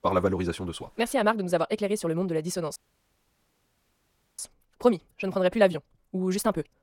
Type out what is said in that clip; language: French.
par la valorisation de soi. Merci à Marc de nous avoir éclairé sur le monde de la dissonance. Promis, je ne prendrai plus l'avion. Ou juste un peu.